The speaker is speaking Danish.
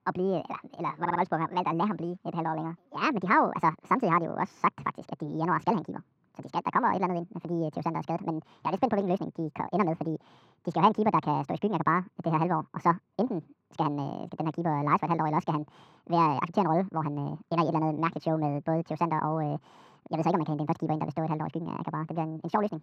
at blive, eller, eller Wolfsburg har valgt at lade ham blive, et halvt år længere. Ja, men de har jo... Altså, samtidig har de jo også sagt faktisk, at de i januar skal have en keeper. Så de skal, der kommer et eller andet ind, fordi Theo Sander er skadet. Men jeg er lidt spændt på, hvilken løsning de ender med, fordi de skal jo have en keeper, der kan stå i skyggen af bare det her halve år, og så enten skal han øh, skal den her keeper lege for et halvt år, eller også skal han være øh, acceptere en rolle, hvor han øh, ender i et eller andet mærkeligt show med både Theo Sander og øh, jeg ved så ikke, om man kan hente en første keeper ind, der vil stå et halvt år i skyggen af Det bliver en, en sjov løsning,